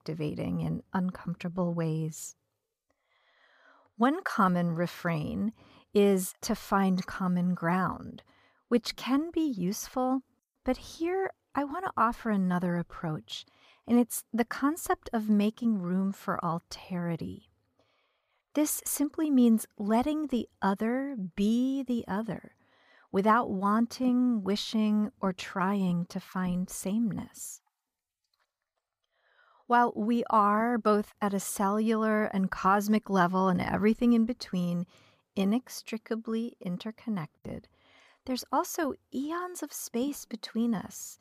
in uncomfortable ways. One common refrain is to find common ground, which can be useful, but here I want to offer another approach, and it's the concept of making room for alterity. This simply means letting the other be the other without wanting, wishing, or trying to find sameness. While we are both at a cellular and cosmic level and everything in between, inextricably interconnected, there's also eons of space between us.